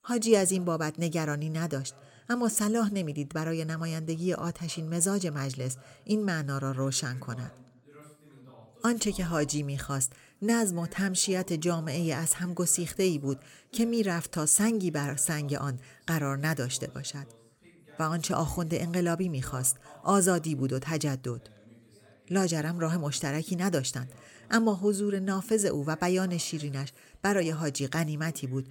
حاجی از این بابت نگرانی نداشت اما صلاح نمیدید برای نمایندگی آتشین مزاج مجلس این معنا را روشن کند آنچه که حاجی میخواست نظم و تمشیت جامعه از هم ای بود که میرفت تا سنگی بر سنگ آن قرار نداشته باشد و آنچه آخوند انقلابی میخواست آزادی بود و تجدد لاجرم راه مشترکی نداشتند اما حضور نافذ او و بیان شیرینش برای حاجی غنیمتی بود